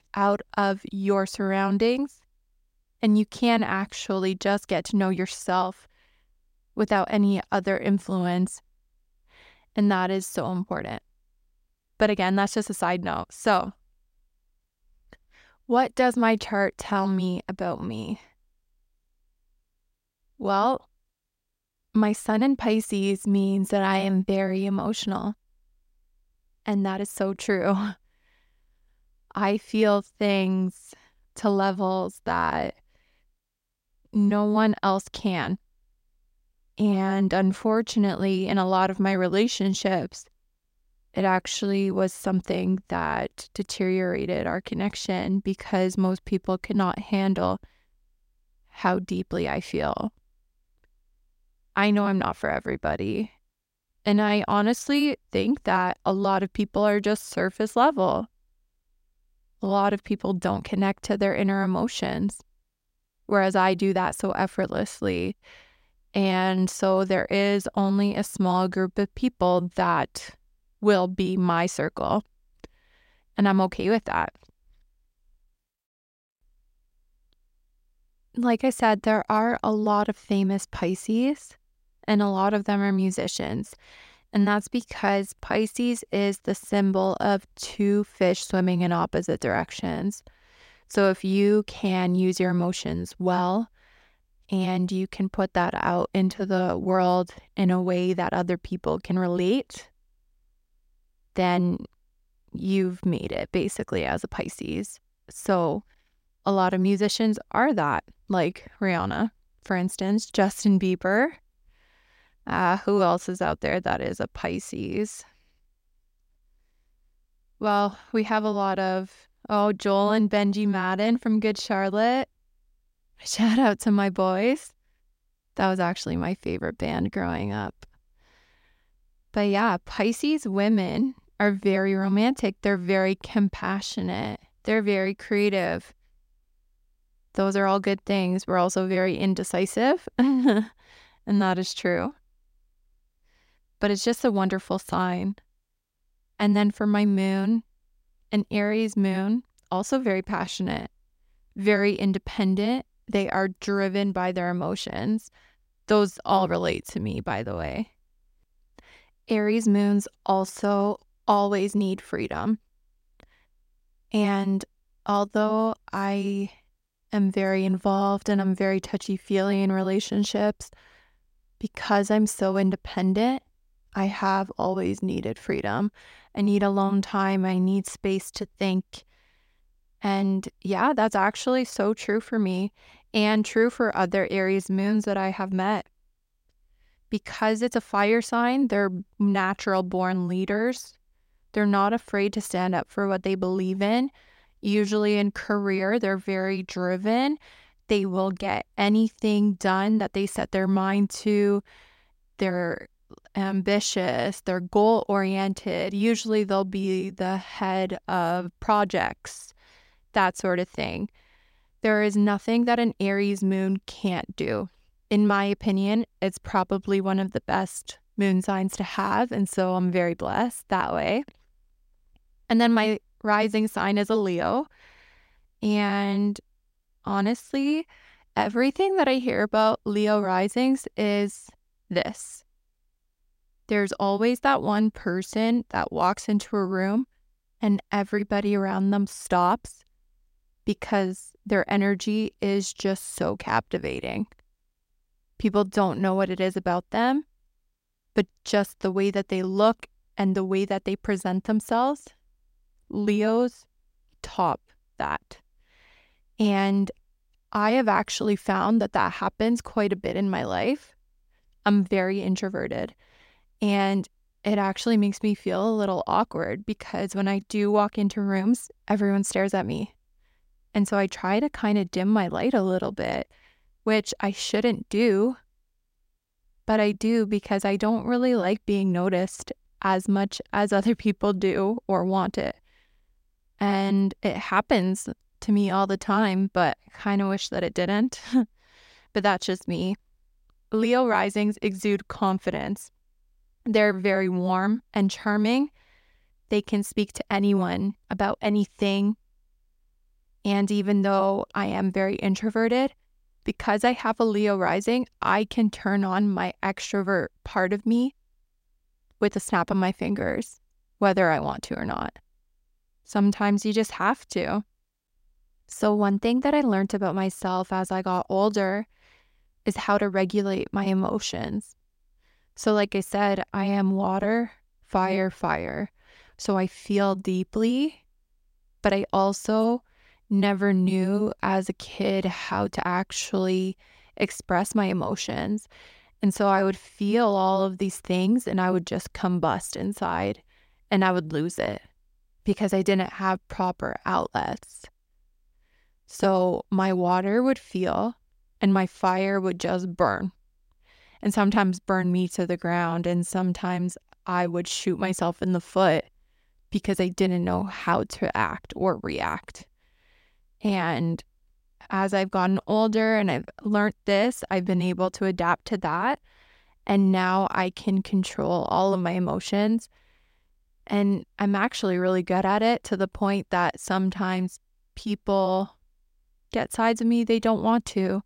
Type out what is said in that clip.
out of your surroundings. And you can actually just get to know yourself without any other influence. And that is so important. But again, that's just a side note. So, what does my chart tell me about me? Well, my sun in Pisces means that I am very emotional. And that is so true. I feel things to levels that. No one else can. And unfortunately, in a lot of my relationships, it actually was something that deteriorated our connection because most people cannot handle how deeply I feel. I know I'm not for everybody. And I honestly think that a lot of people are just surface level. A lot of people don't connect to their inner emotions. Whereas I do that so effortlessly. And so there is only a small group of people that will be my circle. And I'm okay with that. Like I said, there are a lot of famous Pisces, and a lot of them are musicians. And that's because Pisces is the symbol of two fish swimming in opposite directions. So if you can use your emotions well and you can put that out into the world in a way that other people can relate then you've made it basically as a Pisces. So a lot of musicians are that like Rihanna for instance, Justin Bieber. Uh who else is out there that is a Pisces? Well, we have a lot of Oh, Joel and Benji Madden from Good Charlotte. Shout out to my boys. That was actually my favorite band growing up. But yeah, Pisces women are very romantic. They're very compassionate. They're very creative. Those are all good things. We're also very indecisive. and that is true. But it's just a wonderful sign. And then for my moon. An Aries Moon, also very passionate, very independent. They are driven by their emotions. Those all relate to me, by the way. Aries moons also always need freedom. And although I am very involved and I'm very touchy-feely in relationships, because I'm so independent. I have always needed freedom. I need alone time. I need space to think. And yeah, that's actually so true for me and true for other Aries moons that I have met. Because it's a fire sign, they're natural born leaders. They're not afraid to stand up for what they believe in. Usually in career, they're very driven. They will get anything done that they set their mind to. They're Ambitious, they're goal oriented. Usually they'll be the head of projects, that sort of thing. There is nothing that an Aries moon can't do. In my opinion, it's probably one of the best moon signs to have. And so I'm very blessed that way. And then my rising sign is a Leo. And honestly, everything that I hear about Leo risings is this. There's always that one person that walks into a room and everybody around them stops because their energy is just so captivating. People don't know what it is about them, but just the way that they look and the way that they present themselves, Leos top that. And I have actually found that that happens quite a bit in my life. I'm very introverted. And it actually makes me feel a little awkward because when I do walk into rooms, everyone stares at me. And so I try to kind of dim my light a little bit, which I shouldn't do, but I do because I don't really like being noticed as much as other people do or want it. And it happens to me all the time, but I kind of wish that it didn't. but that's just me. Leo risings exude confidence. They're very warm and charming. They can speak to anyone about anything. And even though I am very introverted, because I have a Leo rising, I can turn on my extrovert part of me with a snap of my fingers, whether I want to or not. Sometimes you just have to. So, one thing that I learned about myself as I got older is how to regulate my emotions. So, like I said, I am water, fire, fire. So I feel deeply, but I also never knew as a kid how to actually express my emotions. And so I would feel all of these things and I would just combust inside and I would lose it because I didn't have proper outlets. So my water would feel and my fire would just burn. And sometimes burn me to the ground. And sometimes I would shoot myself in the foot because I didn't know how to act or react. And as I've gotten older and I've learned this, I've been able to adapt to that. And now I can control all of my emotions. And I'm actually really good at it to the point that sometimes people get sides of me they don't want to